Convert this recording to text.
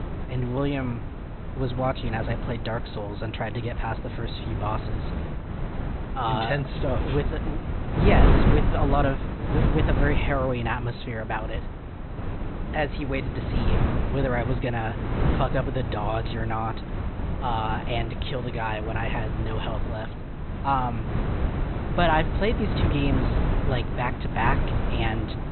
And William was watching as I played Dark Souls and tried to get past the first few bosses. Uh, Intense stuff. With yes, with a lot of with, with a very harrowing atmosphere about it. As he waited to see whether I was gonna fuck up the dodge or not, uh, and kill the guy when I had no health left. Um, but I've played these two games like back to back and